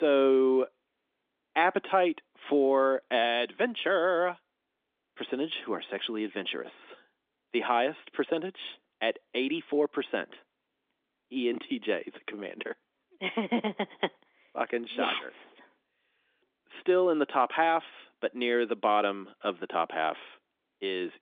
appetite for adventure percentage who are sexually adventurous the highest percentage at 84% entj the commander fucking shocker. Yes still in the top half but near the bottom of the top half is